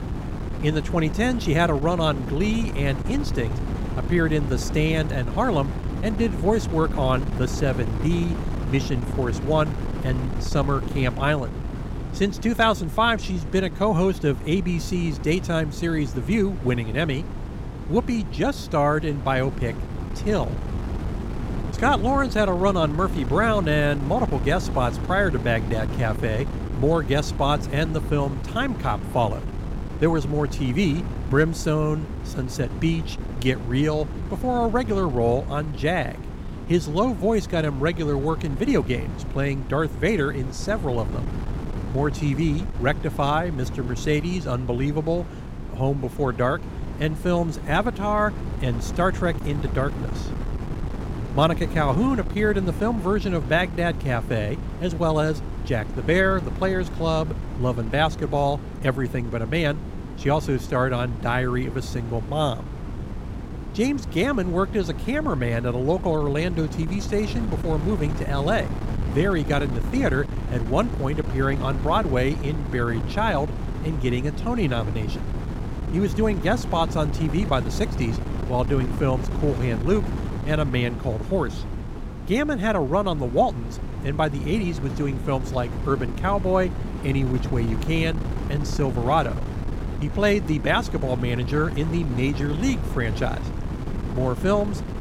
In the 2010s she had a run on Glee and Instinct, appeared in The Stand and Harlem and did voice work on The 7D, Mission Force 1 and Summer Camp Island. Since 2005 she's been a co-host of ABC's daytime series The View, winning an Emmy. Whoopi just starred in Biopic Till Scott Lawrence had a run on Murphy Brown and multiple guest spots prior to Baghdad Cafe. More guest spots and the film Time Cop followed. There was more TV, Brimstone, Sunset Beach, Get Real, before a regular role on Jag. His low voice got him regular work in video games, playing Darth Vader in several of them. More TV, Rectify, Mr. Mercedes, Unbelievable, Home Before Dark, and films Avatar and Star Trek Into Darkness. Monica Calhoun appeared in the film version of Baghdad Cafe, as well as Jack the Bear, The Players Club, Love and Basketball, Everything But a Man. She also starred on Diary of a Single Mom. James Gammon worked as a cameraman at a local Orlando TV station before moving to LA. There, he got into theater, at one point, appearing on Broadway in Buried Child and getting a Tony nomination. He was doing guest spots on TV by the 60s while doing films Cool Hand Luke and A Man Called Horse. Gammon had a run on The Waltons and by the 80s was doing films like Urban Cowboy, Any Which Way You Can, and Silverado. He played the basketball manager in the Major League franchise. More films